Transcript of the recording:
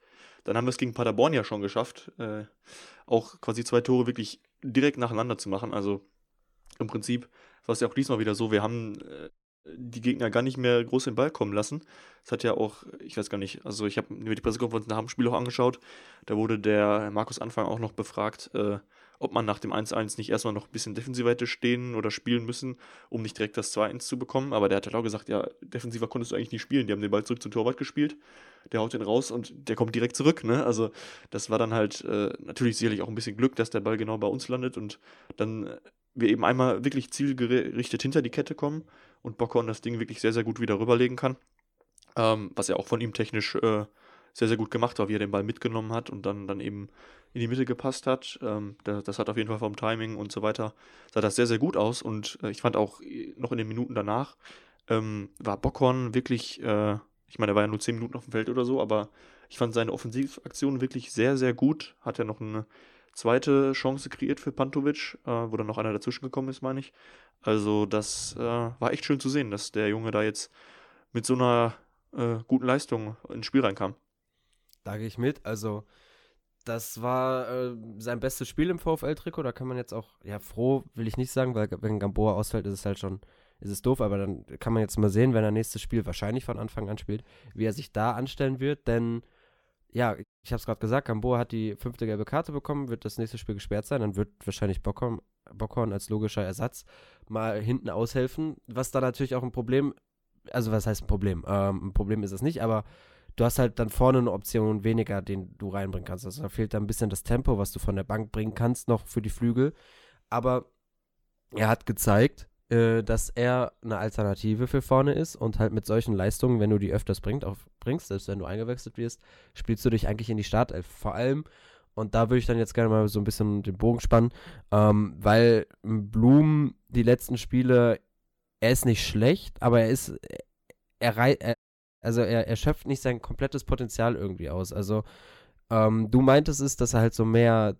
Dann haben wir es gegen Paderborn ja schon geschafft, äh, auch quasi zwei Tore wirklich direkt nacheinander zu machen. Also im Prinzip war es ja auch diesmal wieder so. Wir haben äh, die Gegner gar nicht mehr groß den Ball kommen lassen. Das hat ja auch, ich weiß gar nicht, also ich habe mir die Pressekonferenz von nach dem Spiel auch angeschaut. Da wurde der Markus Anfang auch noch befragt, äh, ob man nach dem 1-1 nicht erstmal noch ein bisschen Defensiv hätte stehen oder spielen müssen, um nicht direkt das 2-1 zu bekommen. Aber der hat halt auch gesagt: Ja, Defensiver konntest du eigentlich nicht spielen. Die haben den Ball zurück zum Torwart gespielt. Der haut den raus und der kommt direkt zurück. Ne? Also, das war dann halt äh, natürlich sicherlich auch ein bisschen Glück, dass der Ball genau bei uns landet und dann wir eben einmal wirklich zielgerichtet hinter die Kette kommen und Bockhorn das Ding wirklich sehr, sehr gut wieder rüberlegen kann. Ähm, was ja auch von ihm technisch. Äh, sehr, sehr gut gemacht war, wie er den Ball mitgenommen hat und dann, dann eben in die Mitte gepasst hat. Ähm, das, das hat auf jeden Fall vom Timing und so weiter sah das sehr, sehr gut aus. Und äh, ich fand auch noch in den Minuten danach ähm, war Bockhorn wirklich, äh, ich meine, er war ja nur zehn Minuten auf dem Feld oder so, aber ich fand seine Offensivaktion wirklich sehr, sehr gut. Hat ja noch eine zweite Chance kreiert für Pantovic, äh, wo dann noch einer dazwischen gekommen ist, meine ich. Also, das äh, war echt schön zu sehen, dass der Junge da jetzt mit so einer äh, guten Leistung ins Spiel reinkam. Da gehe ich mit, also das war äh, sein bestes Spiel im VfL-Trikot, da kann man jetzt auch, ja froh will ich nicht sagen, weil wenn Gamboa ausfällt, ist es halt schon, ist es doof, aber dann kann man jetzt mal sehen, wenn er nächstes Spiel wahrscheinlich von Anfang an spielt, wie er sich da anstellen wird, denn, ja, ich habe es gerade gesagt, Gamboa hat die fünfte gelbe Karte bekommen, wird das nächste Spiel gesperrt sein, dann wird wahrscheinlich Bockhorn, Bockhorn als logischer Ersatz mal hinten aushelfen, was da natürlich auch ein Problem, also was heißt ein Problem, ein ähm, Problem ist es nicht, aber... Du hast halt dann vorne eine Option weniger, den du reinbringen kannst. Also da fehlt dann ein bisschen das Tempo, was du von der Bank bringen kannst, noch für die Flügel. Aber er hat gezeigt, äh, dass er eine Alternative für vorne ist. Und halt mit solchen Leistungen, wenn du die öfters bringst, selbst wenn du eingewechselt wirst, spielst du dich eigentlich in die Startelf. Vor allem, und da würde ich dann jetzt gerne mal so ein bisschen den Bogen spannen, ähm, weil Blum, die letzten Spiele, er ist nicht schlecht, aber er ist... Also er, er schöpft nicht sein komplettes Potenzial irgendwie aus. Also, ähm, du meintest es, dass er halt so mehr